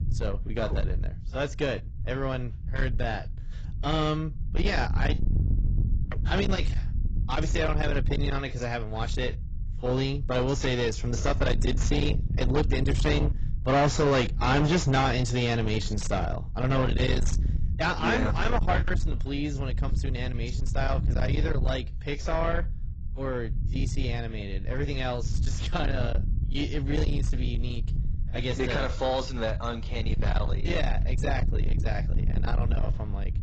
So we got cool. that in there. So that's good. Everyone heard that. Um. But yeah, I, I mean, like, obviously, I don't have an opinion on it because I haven't watched it fully. But I will say this: from the stuff that I did see, it looked interesting. But also, like, I'm just not into the animation style. I don't know what it is. I, yeah. I'm I'm a hard person to please when it comes to an animation style because I either like Pixar or DC animated. Everything else just kind of it really needs to be unique. I guess it kind of falls in that uncanny valley. Yeah, exactly, exactly. And I don't know if I'm like